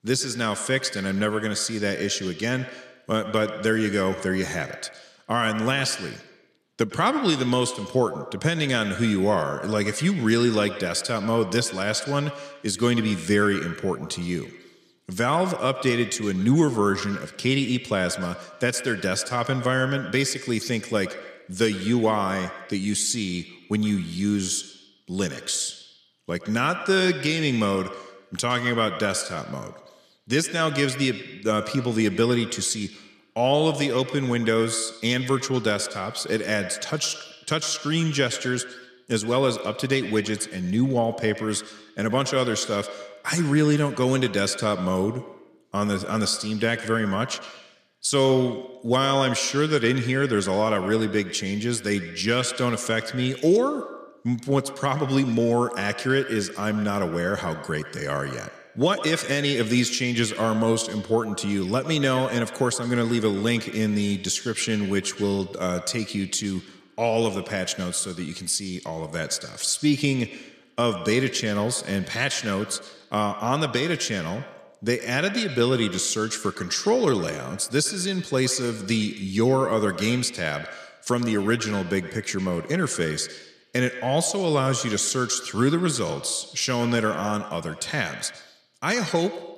this is now fixed and i'm never going to see that issue again but there you go there you have it all right and lastly the probably the most important depending on who you are like if you really like desktop mode this last one is going to be very important to you valve updated to a newer version of kde plasma that's their desktop environment basically think like the ui that you see when you use linux like not the gaming mode i'm talking about desktop mode this now gives the uh, people the ability to see all of the open windows and virtual desktops it adds touch touch screen gestures as well as up to date widgets and new wallpapers and a bunch of other stuff i really don't go into desktop mode on the on the steam deck very much so while i'm sure that in here there's a lot of really big changes they just don't affect me or what's probably more accurate is i'm not aware how great they are yet what, if any, of these changes are most important to you? Let me know. And of course, I'm going to leave a link in the description, which will uh, take you to all of the patch notes so that you can see all of that stuff. Speaking of beta channels and patch notes, uh, on the beta channel, they added the ability to search for controller layouts. This is in place of the Your Other Games tab from the original Big Picture Mode interface. And it also allows you to search through the results shown that are on other tabs. I hope